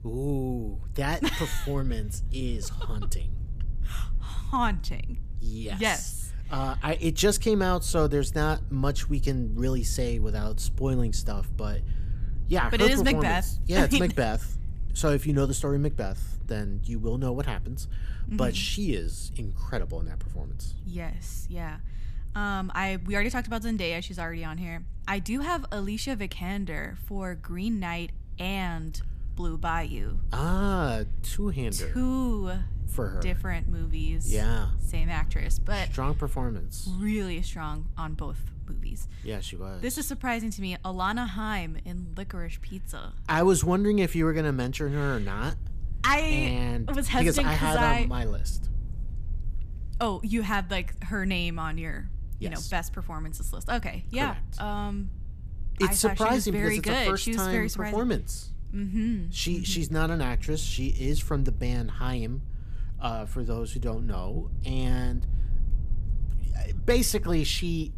Ooh, that performance is haunting. Haunting. Yes. Yes. Uh, I, it just came out, so there's not much we can really say without spoiling stuff. But yeah, but her it is Macbeth. Yeah, it's I mean- Macbeth. So if you know the story of Macbeth, then you will know what happens. Mm-hmm. But she is incredible in that performance. Yes. Yeah. Um I we already talked about Zendaya. She's already on here. I do have Alicia Vikander for Green Knight and. Blue you. ah, two hander, two for her. different movies, yeah, same actress, but strong performance, really strong on both movies, yeah, she was. This is surprising to me, Alana Haim in Licorice Pizza. I was wondering if you were going to mention her or not. I and was because hesitant because I, I had I, on my list. Oh, you had like her name on your, yes. you know, best performances list. Okay, Correct. yeah, um, it's I surprising she because, very because it's the first she was time very performance. Mm-hmm. She mm-hmm. she's not an actress. She is from the band Haim, uh, For those who don't know, and basically she